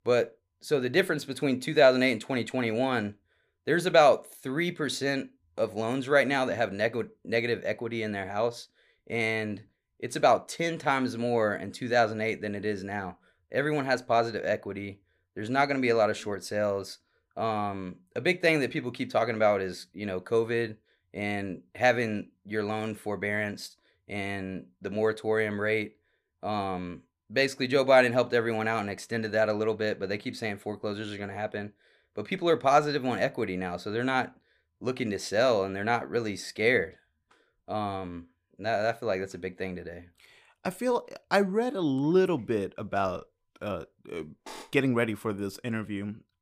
But so the difference between two thousand eight and twenty twenty one, there's about three percent of loans right now that have negative negative equity in their house, and it's about ten times more in two thousand eight than it is now. Everyone has positive equity. There's not going to be a lot of short sales. Um, a big thing that people keep talking about is you know COVID and having your loan forbearance and the moratorium rate. Um, basically, Joe Biden helped everyone out and extended that a little bit. But they keep saying foreclosures are going to happen. But people are positive on equity now, so they're not looking to sell and they're not really scared. Um, no, I feel like that's a big thing today. I feel I read a little bit about uh getting ready for this interview.